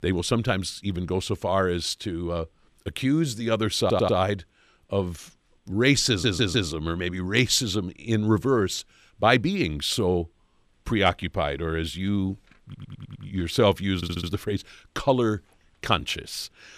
they will sometimes even go so far as to uh, accuse the other side of racism or maybe racism in reverse by being so preoccupied or as you yourself use the phrase color conscious. Uh,